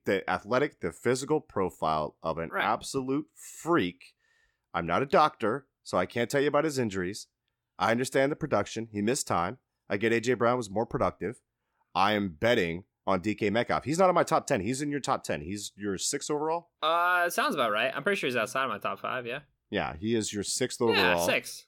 the athletic, the physical profile of an right. absolute freak. I'm not a doctor, so I can't tell you about his injuries. I understand the production; he missed time. I get AJ Brown was more productive. I am betting on DK Metcalf. He's not in my top ten. He's in your top ten. He's your six overall. Uh, sounds about right. I'm pretty sure he's outside of my top five. Yeah. Yeah, he is your sixth yeah, overall. Yeah, six.